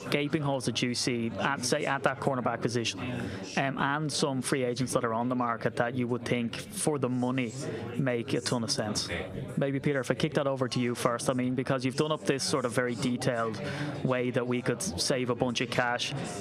gaping holes, that you see at say at that cornerback position, um, and some free agents that are on the market that you would think for the money make a ton of sense? Maybe Peter, if I kick that over to you first, I mean, because you've done up this sort of very detailed way that we could save a bunch of cash.